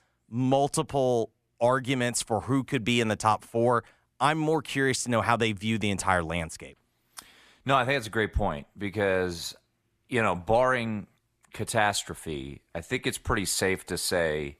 multiple arguments for who could be in the top four, I'm more curious to know how they view the entire landscape. No, I think that's a great point because, you know, barring catastrophe, I think it's pretty safe to say